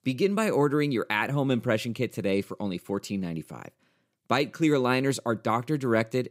begin by ordering your at-home impression kit today for only $14.95 bite clear aligners are doctor directed